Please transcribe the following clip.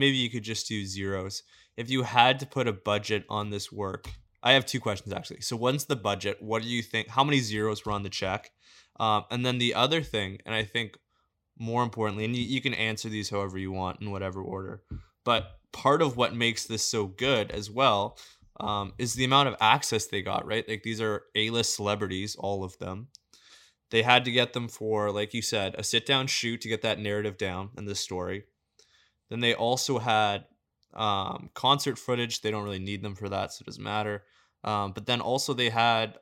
you could just do zeros, if you had to put a budget on this work, I have two questions actually. So, what's the budget? What do you think? How many zeros were on the check? Um, and then the other thing, and I think. More importantly, and you, you can answer these however you want in whatever order. But part of what makes this so good as well um, is the amount of access they got, right? Like these are A list celebrities, all of them. They had to get them for, like you said, a sit down shoot to get that narrative down in the story. Then they also had um, concert footage. They don't really need them for that, so it doesn't matter. Um, but then also they had